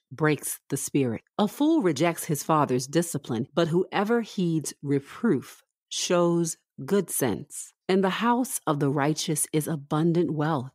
breaks the spirit a fool rejects his father's discipline but whoever heeds reproof shows good sense and the house of the righteous is abundant